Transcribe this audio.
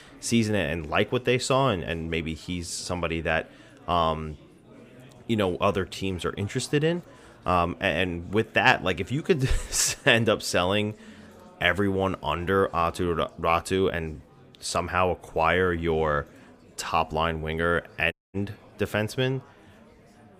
season and, and like what they saw, and, and maybe he's somebody that, um, you know, other teams are interested in. Um, and with that, like if you could end up selling everyone under Atu Ratu and somehow acquire your top line winger and defenseman,